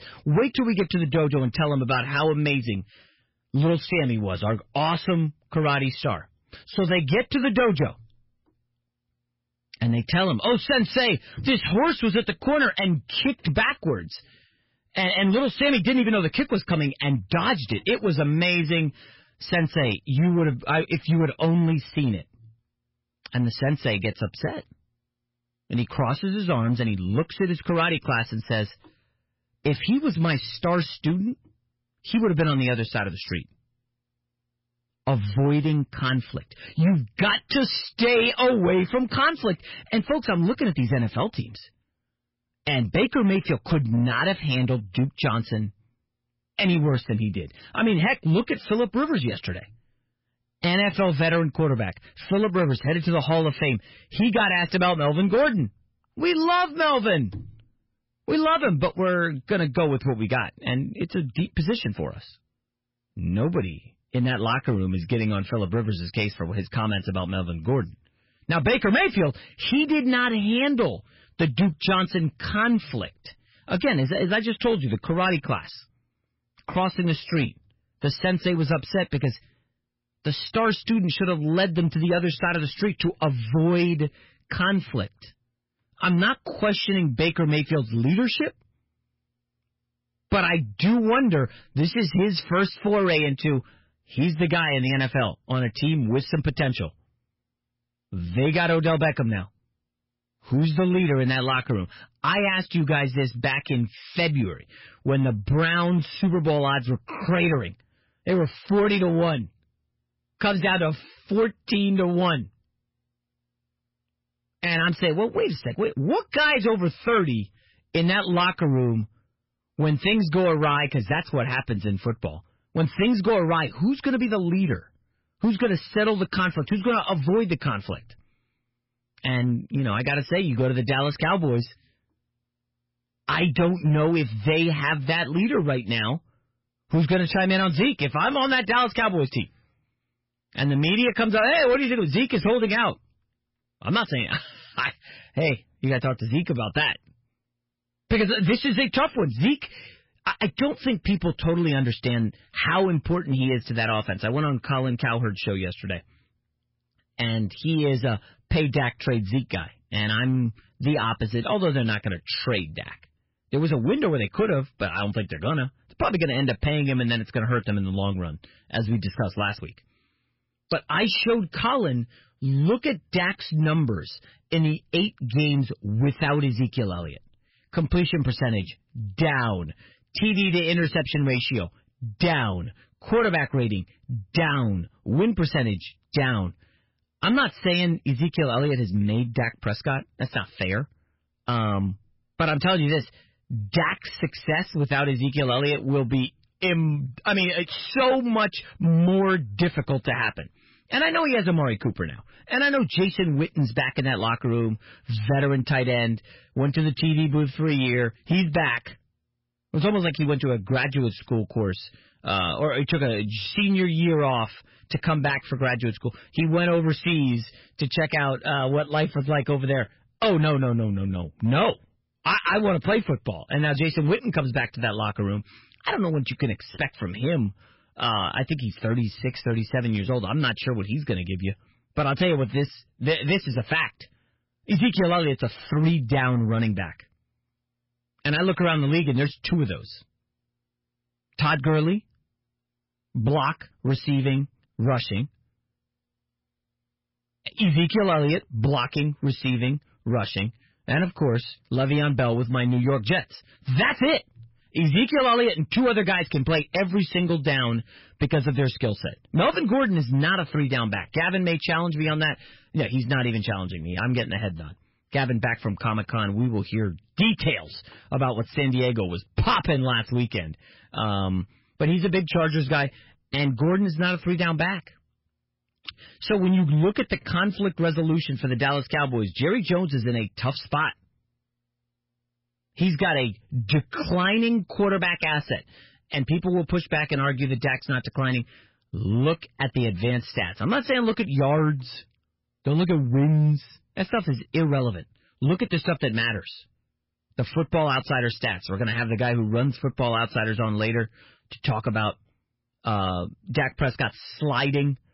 Wait till we get to the dojo and tell him about how amazing little Sammy was, our awesome karate star. So they get to the dojo and they tell him, oh, sensei, this horse was at the corner and kicked backwards. And little Sammy didn't even know the kick was coming and dodged it. It was amazing. Sensei, you would have, if you had only seen it. And the sensei gets upset and he crosses his arms and he looks at his karate class and says, if he was my star student, he would have been on the other side of the street, avoiding conflict. You've got to stay away from conflict. And folks, I'm looking at these NFL teams. And Baker Mayfield could not have handled Duke Johnson any worse than he did. I mean, heck, look at Phillip Rivers yesterday. NFL veteran quarterback. Phillip Rivers headed to the Hall of Fame. He got asked about Melvin Gordon. We love Melvin. We love him, but we're going to go with what we got. And it's a deep position for us. Nobody in that locker room is getting on Phillip Rivers' case for his comments about Melvin Gordon. Now, Baker Mayfield, he did not handle. The Duke Johnson conflict. Again, as, as I just told you, the karate class crossing the street, the sensei was upset because the star student should have led them to the other side of the street to avoid conflict. I'm not questioning Baker Mayfield's leadership, but I do wonder this is his first foray into he's the guy in the NFL on a team with some potential. They got Odell Beckham now. Who's the leader in that locker room? I asked you guys this back in February when the Brown Super Bowl odds were cratering. They were 40 to one. Comes down to 14 to one. And I'm saying, well, wait a sec. Wait, what guy's over 30 in that locker room when things go awry? Because that's what happens in football. When things go awry, who's going to be the leader? Who's going to settle the conflict? Who's going to avoid the conflict? And, you know, I got to say, you go to the Dallas Cowboys, I don't know if they have that leader right now who's going to chime in on Zeke. If I'm on that Dallas Cowboys team and the media comes out, hey, what do you think? Zeke is holding out. I'm not saying, hey, you got to talk to Zeke about that because this is a tough one. Zeke, I don't think people totally understand how important he is to that offense. I went on Colin Cowherd's show yesterday, and he is a. Pay Dak, trade Zeke guy. And I'm the opposite, although they're not going to trade Dak. There was a window where they could have, but I don't think they're going to. They're probably going to end up paying him and then it's going to hurt them in the long run, as we discussed last week. But I showed Colin, look at Dak's numbers in the eight games without Ezekiel Elliott completion percentage down, TD to interception ratio down, quarterback rating down, win percentage down. I'm not saying Ezekiel Elliott has made Dak Prescott. That's not fair. Um, but I'm telling you this Dak's success without Ezekiel Elliott will be, Im- I mean, it's so much more difficult to happen. And I know he has Amari Cooper now. And I know Jason Witten's back in that locker room, veteran tight end, went to the TV booth for a year. He's back. It was almost like he went to a graduate school course uh, or he took a senior year off to come back for graduate school. He went overseas to check out uh, what life was like over there. Oh, no, no, no, no, no, no. I, I want to play football. And now Jason Witten comes back to that locker room. I don't know what you can expect from him. Uh, I think he's 36, 37 years old. I'm not sure what he's going to give you. But I'll tell you what, this, th- this is a fact. Ezekiel Elliott's a three-down running back. And I look around the league, and there's two of those. Todd Gurley, block, receiving, Rushing. Ezekiel Elliott blocking, receiving, rushing. And of course, Le'Veon Bell with my New York Jets. That's it. Ezekiel Elliott and two other guys can play every single down because of their skill set. Melvin Gordon is not a three down back. Gavin may challenge me on that. Yeah, he's not even challenging me. I'm getting a head nod. Gavin back from Comic Con. We will hear details about what San Diego was popping last weekend. Um, but he's a big Chargers guy. And Gordon is not a three down back. So when you look at the conflict resolution for the Dallas Cowboys, Jerry Jones is in a tough spot. He's got a declining quarterback asset. And people will push back and argue that Dak's not declining. Look at the advanced stats. I'm not saying look at yards, don't look at wins. That stuff is irrelevant. Look at the stuff that matters the football outsider stats. We're going to have the guy who runs football outsiders on later to talk about. Uh, Dak Prescott sliding.